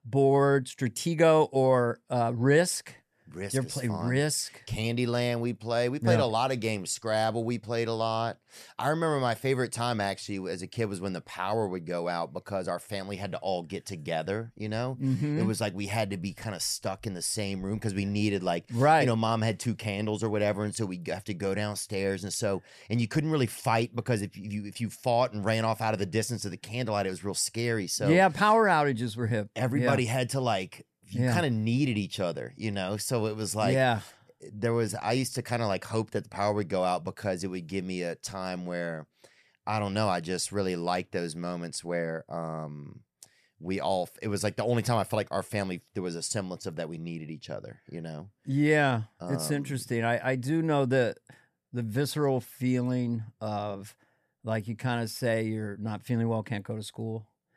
board, Stratego or uh, Risk? You're playing Risk? You play Risk? Candy Land we play. We played no. a lot of games. Scrabble we played a lot. I remember my favorite time actually as a kid was when the power would go out because our family had to all get together, you know? Mm-hmm. It was like we had to be kind of stuck in the same room because we needed like, right. you know, mom had two candles or whatever and so we have to go downstairs and so and you couldn't really fight because if you if you fought and ran off out of the distance of the candlelight it was real scary. So Yeah, power outages were hip. Everybody yeah. had to like you yeah. kind of needed each other, you know. So it was like, yeah. there was. I used to kind of like hope that the power would go out because it would give me a time where I don't know. I just really liked those moments where um we all. It was like the only time I felt like our family. There was a semblance of that we needed each other, you know. Yeah, um, it's interesting. I I do know that the visceral feeling of like you kind of say you're not feeling well, can't go to school.